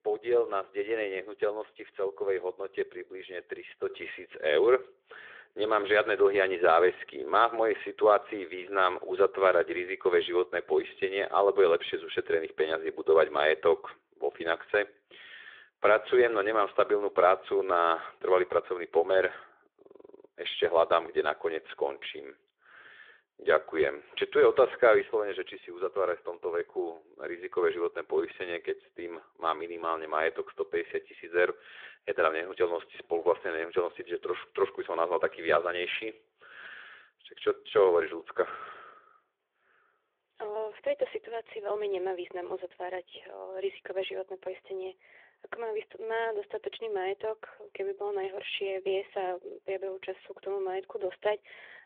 podiel na zdedenej nehnuteľnosti v celkovej hodnote približne 300 tisíc eur. Nemám žiadne dlhy ani záväzky. Má v mojej situácii význam uzatvárať rizikové životné poistenie alebo je lepšie z ušetrených peňazí budovať majetok vo FINAXE. Pracujem, no nemám stabilnú prácu na trvalý pracovný pomer. Ešte hľadám, kde nakoniec skončím. Ďakujem. Či tu je otázka vyslovene, že či si uzatvárať v tomto veku rizikové životné poistenie, keď s tým má minimálne majetok 150 tisíc eur. Je teda v nehnuteľnosti spolu vlastne nehnuteľnosti, že troš, trošku by som ho nazval taký viazanejší. čo, čo, čo hovoríš, ľudská? V tejto situácii veľmi nemá význam uzatvárať rizikové životné poistenie. Má dostatočný majetok, keby bolo najhoršie vie sa v priebehu času k tomu majetku dostať,